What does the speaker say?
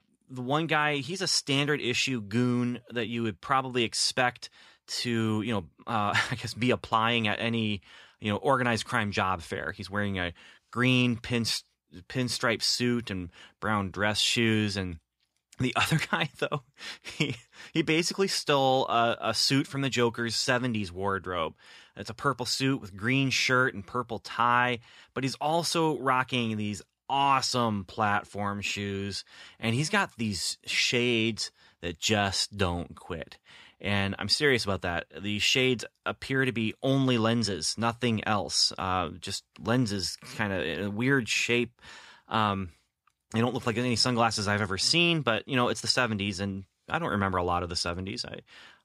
the one guy he's a standard issue goon that you would probably expect to you know uh i guess be applying at any you know organized crime job fair he's wearing a green pin, pinstripe suit and brown dress shoes and the other guy, though, he, he basically stole a, a suit from the Joker's seventies wardrobe. It's a purple suit with green shirt and purple tie, but he's also rocking these awesome platform shoes and he's got these shades that just don't quit. And I'm serious about that. These shades appear to be only lenses, nothing else. Uh, just lenses kind of in a weird shape. Um, they don't look like any sunglasses I've ever seen, but you know, it's the 70s, and I don't remember a lot of the 70s. I,